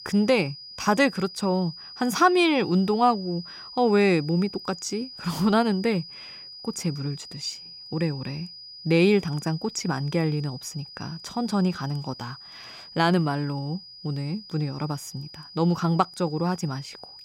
근데 다들 그렇죠. 한 3일 운동하고, 어, 왜 몸이 똑같지? 그러곤 하는데 꽃에 물을 주듯이. 오래오래. 내일 당장 꽃이 만개할 리는 없으니까 천천히 가는 거다. 라는 말로 오늘 문을 열어봤습니다. 너무 강박적으로 하지 마시고